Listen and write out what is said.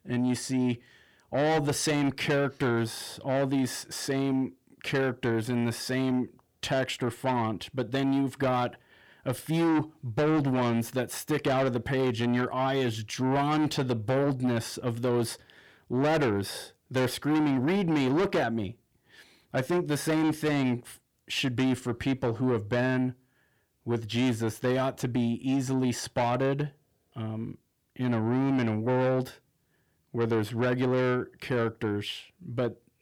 and you see all the same characters, all these same characters in the same text or font, but then you've got a few bold ones that stick out of the page and your eye is drawn to the boldness of those letters they're screaming read me look at me i think the same thing should be for people who have been with jesus they ought to be easily spotted um, in a room in a world where there's regular characters but